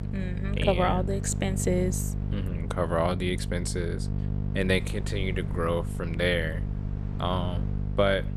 mm-hmm. and, cover all the expenses mm-hmm, cover all the expenses and then continue to grow from there Um, but